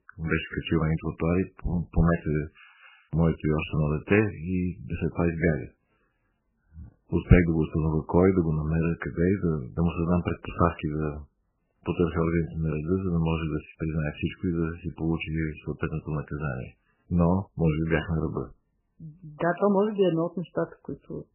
беше качил на тротуари, помете моето и още едно дете и след това избяга. Успех да го установя кой, да го намеря къде и да, да му създам предпоставки да потърся органите на реда, за да може да си признае всичко и да си получи съответното наказание. Но, може би бях на ръба. Да, това може би е едно от нещата, които...